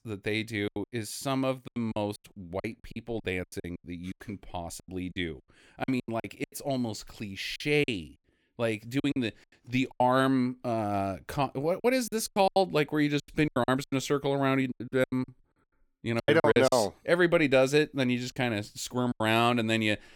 that they do is some of the most white people dancing that you can possibly do. I mean, like it's almost cliché. Like doing the the arm uh co- what what is this called like where you just spin your arms in a circle around them you know I don't know. everybody does it and then you just kind of squirm around and then you